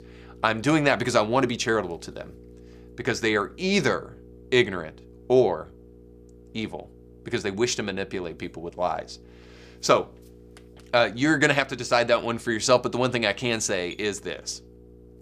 I'm doing that because I want to be charitable to them because they are either ignorant or evil because they wish to manipulate people with lies. So uh, you're going to have to decide that one for yourself. But the one thing I can say is this